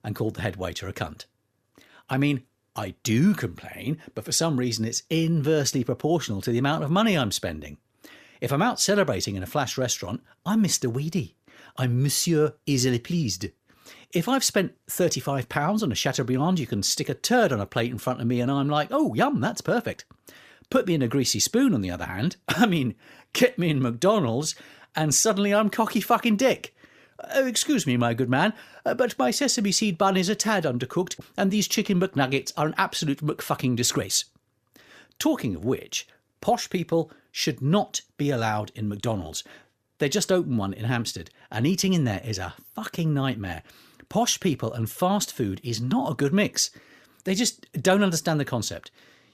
and called the head waiter a cunt. I mean, I do complain, but for some reason it's inversely proportional to the amount of money I'm spending. If I'm out celebrating in a flash restaurant, I'm Mr Weedy, I'm Monsieur Easily Pleased. If I've spent £35 on a Chateaubriand, you can stick a turd on a plate in front of me and I'm like, oh yum, that's perfect. Put me in a greasy spoon, on the other hand, I mean, get me in McDonald's and suddenly I'm cocky fucking dick. Oh, excuse me, my good man, but my sesame seed bun is a tad undercooked and these chicken McNuggets are an absolute Mcfucking disgrace. Talking of which, posh people should not be allowed in mcdonald's they just open one in hampstead and eating in there is a fucking nightmare posh people and fast food is not a good mix they just don't understand the concept